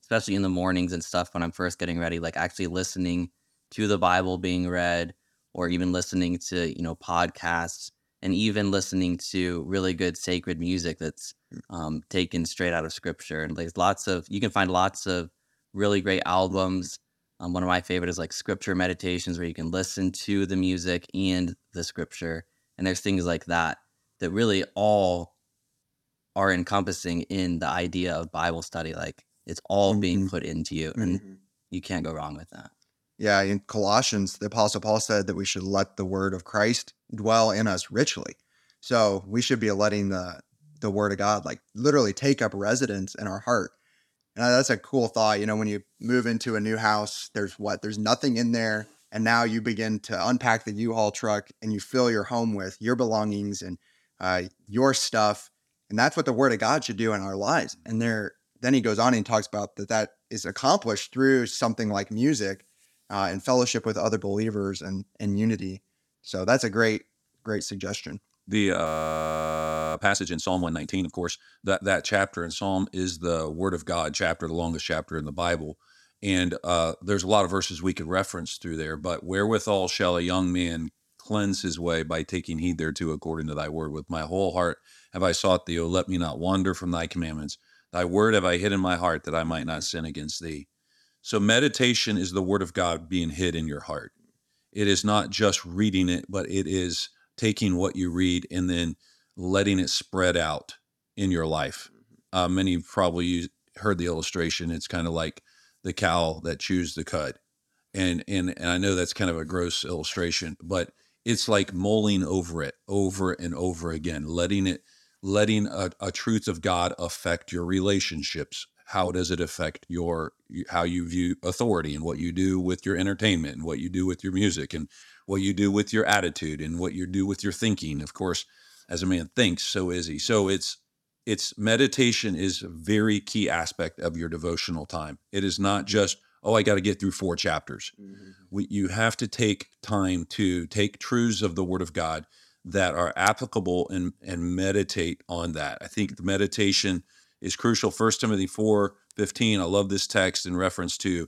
especially in the mornings and stuff when I'm first getting ready, like actually listening to the Bible being read or even listening to you know podcasts and even listening to really good sacred music that's um, taken straight out of Scripture and there's lots of you can find lots of really great albums. Um, one of my favorite is like scripture meditations where you can listen to the music and the scripture, and there's things like that that really all are encompassing in the idea of Bible study. Like it's all mm-hmm. being put into you, mm-hmm. and you can't go wrong with that. Yeah, in Colossians, the Apostle Paul said that we should let the Word of Christ dwell in us richly, so we should be letting the the Word of God, like literally, take up residence in our heart. And that's a cool thought. You know, when you move into a new house, there's what? There's nothing in there. And now you begin to unpack the U Haul truck and you fill your home with your belongings and uh, your stuff. And that's what the word of God should do in our lives. And there, then he goes on and he talks about that that is accomplished through something like music uh, and fellowship with other believers and, and unity. So that's a great, great suggestion. The uh, passage in Psalm 119, of course. That, that chapter in Psalm is the Word of God chapter, the longest chapter in the Bible. And uh, there's a lot of verses we could reference through there. But wherewithal shall a young man cleanse his way by taking heed thereto according to thy word? With my whole heart have I sought thee, O let me not wander from thy commandments. Thy word have I hid in my heart that I might not sin against thee. So meditation is the Word of God being hid in your heart. It is not just reading it, but it is taking what you read and then letting it spread out in your life. Uh, many probably heard the illustration. It's kind of like the cow that chews the cud. And, and, and I know that's kind of a gross illustration, but it's like mulling over it over and over again, letting it, letting a, a truth of God affect your relationships. How does it affect your, how you view authority and what you do with your entertainment and what you do with your music and what you do with your attitude and what you do with your thinking. Of course, as a man thinks so is he. So it's, it's meditation is a very key aspect of your devotional time. It is not just, oh, I got to get through four chapters. Mm-hmm. We, you have to take time to take truths of the word of God that are applicable in, and meditate on that. I think mm-hmm. the meditation is crucial. First Timothy four fifteen. I love this text in reference to